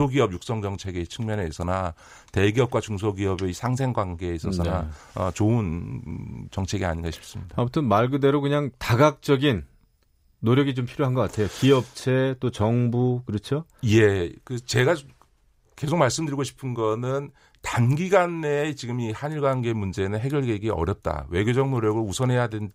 육성 정책의 측면에 있어서나 대기업과 중소기업의 상생 관계에 있어서나 네. 어, 좋은 정책이 아닌가 싶습니다. 아무튼 말 그대로 그냥 다각적인 노력이 좀 필요한 것 같아요. 기업체 또 정부 그렇죠? 예. 그 제가 계속 말씀드리고 싶은 거는. 단기간 내에 지금 이 한일 관계 문제는 해결되기 어렵다 외교적 노력을 우선해야